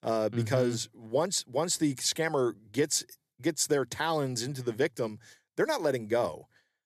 uh, because mm-hmm. once once the scammer gets gets their talons into the victim they're not letting go